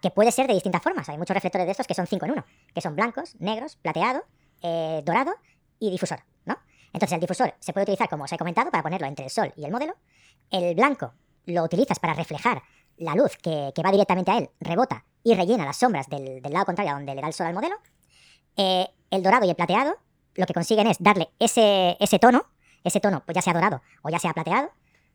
que puede ser de distintas formas. Hay muchos reflectores de estos que son cinco en uno, que son blancos, negros, plateado, eh, dorado y difusor. ¿no? Entonces el difusor se puede utilizar, como os he comentado, para ponerlo entre el sol y el modelo. El blanco lo utilizas para reflejar la luz que, que va directamente a él, rebota, y rellena las sombras del, del lado contrario a donde le da el sol al modelo eh, el dorado y el plateado lo que consiguen es darle ese, ese tono, ese tono pues ya sea dorado o ya sea plateado